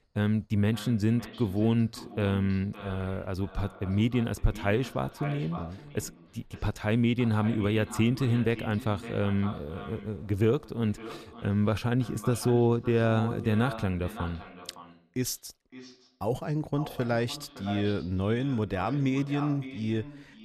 die Menschen sind gewohnt, ähm, äh, also part- Medien als parteiisch wahrzunehmen. Mhm. Es Die die Parteimedien haben über Jahrzehnte hinweg einfach ähm, äh, gewirkt und ähm, wahrscheinlich ist das so der der Nachklang davon. Ist. Auch ein Grund, vielleicht die neuen modernen Medien, die